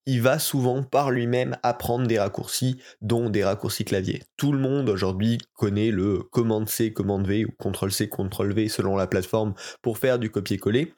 il va souvent par lui-même apprendre des raccourcis, dont des raccourcis clavier. Tout le monde aujourd'hui connaît le Commande C, Commande V ou Contrôle C, Contrôle V selon la plateforme pour faire du copier-coller.